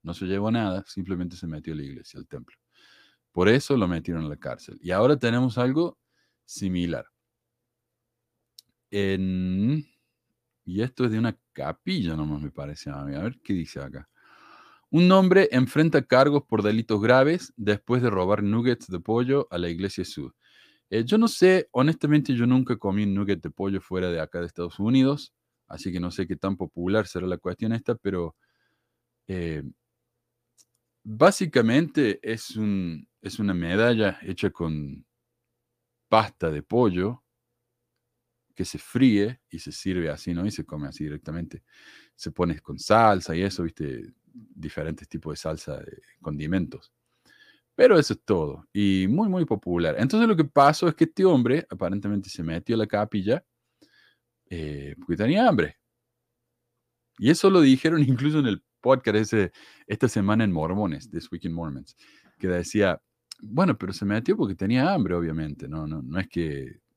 no se llevó nada, simplemente se metió a la iglesia, al templo. Por eso lo metieron a la cárcel. Y ahora tenemos algo similar en y esto es de una capilla, nomás me parece. A ver, ¿qué dice acá? Un hombre enfrenta cargos por delitos graves después de robar nuggets de pollo a la iglesia sud. Eh, yo no sé, honestamente, yo nunca comí nuggets de pollo fuera de acá de Estados Unidos. Así que no sé qué tan popular será la cuestión esta, pero. Eh, básicamente es, un, es una medalla hecha con pasta de pollo que se fríe y se sirve así, ¿no? Y se come así directamente. Se pone con salsa y eso, viste diferentes tipos de salsa, de condimentos. Pero eso es todo y muy muy popular. Entonces lo que pasó es que este hombre aparentemente se metió a la capilla eh, porque tenía hambre. Y eso lo dijeron incluso en el podcast ese, esta semana en Mormones, This Week in Mormons, que decía bueno pero se metió porque tenía hambre, obviamente no no no es que